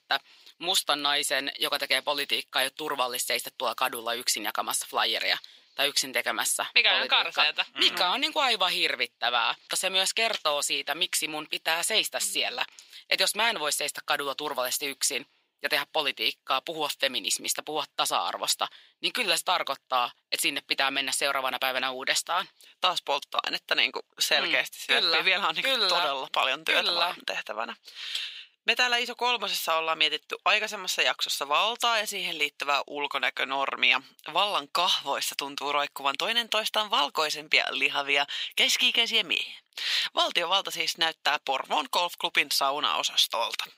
Mustan naisen, joka tekee politiikkaa, ja turvallista kadulla yksin jakamassa flyeria tai yksin tekemässä Mikä on karseeta. Mm-hmm. Mikä on niin kuin aivan hirvittävää, mutta se myös kertoo siitä, miksi mun pitää seistä mm-hmm. siellä. Että jos mä en voi seistä kadulla turvallisesti yksin ja tehdä politiikkaa, puhua feminismistä, puhua tasa-arvosta, niin kyllä se tarkoittaa, että sinne pitää mennä seuraavana päivänä uudestaan. Taas polttoainetta niin kuin selkeästi mm, kyllä, Vielä on niin kuin kyllä. todella paljon työtä kyllä. tehtävänä. Me täällä iso kolmosessa ollaan mietitty aikaisemmassa jaksossa valtaa ja siihen liittyvää ulkonäkönormia. Vallan kahvoissa tuntuu roikkuvan toinen toistaan valkoisempia lihavia keski-ikäisiä miehiä. Valtiovalta siis näyttää Porvoon golfklubin saunaosastolta.